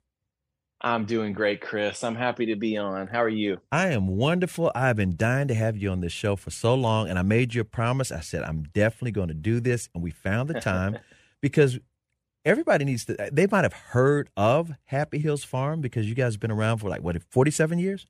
I'm doing great, Chris. I'm happy to be on. How are you? I am wonderful. I've been dying to have you on this show for so long, and I made you a promise. I said I'm definitely going to do this, and we found the time. Because everybody needs to, they might have heard of Happy Hills Farm because you guys have been around for like, what, 47 years?